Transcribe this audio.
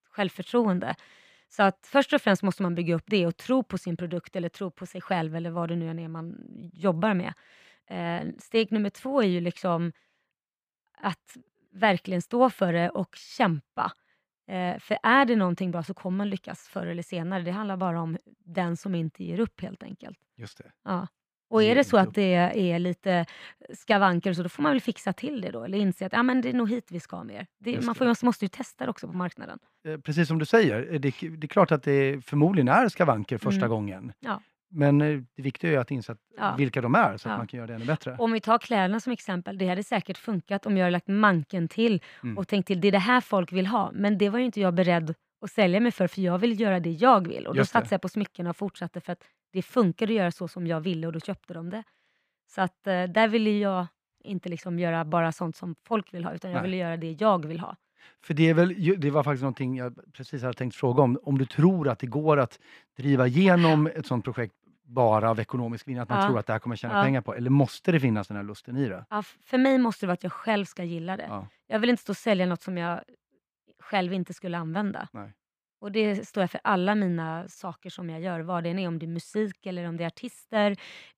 självförtroende? Så att först och främst måste man bygga upp det och tro på sin produkt eller tro på sig själv eller vad det nu än är man jobbar med. Eh, steg nummer två är ju liksom att verkligen stå för det och kämpa. Eh, för är det någonting bra så kommer man lyckas förr eller senare, det handlar bara om den som inte ger upp helt enkelt. Just det. Ja. Och är det så att upp. det är lite skavanker så då får man väl fixa till det då, eller inse att ah, men det är nog hit vi ska mer. Man, man måste ju testa det också på marknaden. Eh, precis som du säger, det, det är klart att det förmodligen är skavanker första mm. gången. Ja. Men det viktiga är att inse att ja. vilka de är så att ja. man kan göra det ännu bättre. Om vi tar kläderna som exempel, det hade säkert funkat om jag hade lagt manken till mm. och tänkt till, det är det här folk vill ha. Men det var ju inte jag beredd att sälja mig för, för jag vill göra det jag vill. Och då satt jag på smyckena och fortsatte för att det funkade att göra så som jag ville och då köpte de det. Så att där ville jag inte liksom göra bara göra sånt som folk vill ha, utan Nej. jag ville göra det jag vill ha. För det, är väl, det var faktiskt någonting jag precis hade tänkt fråga om. Om du tror att det går att driva igenom ett sånt projekt bara av ekonomisk vinning, att ja. man tror att det här kommer tjäna ja. pengar på, eller måste det finnas den här lusten i det? Ja, för mig måste det vara att jag själv ska gilla det. Ja. Jag vill inte stå och sälja något som jag själv inte skulle använda. Nej. Och det står jag för alla mina saker som jag gör. Vad det än är, om det är musik, eller om det är artister,